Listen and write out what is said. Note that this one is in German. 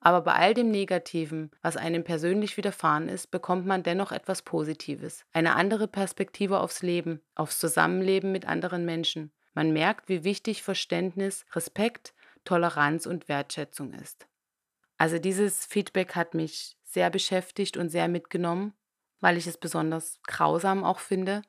aber bei all dem Negativen, was einem persönlich widerfahren ist, bekommt man dennoch etwas Positives, eine andere Perspektive aufs Leben, aufs Zusammenleben mit anderen Menschen. Man merkt, wie wichtig Verständnis, Respekt, Toleranz und Wertschätzung ist. Also dieses Feedback hat mich sehr beschäftigt und sehr mitgenommen, weil ich es besonders grausam auch finde,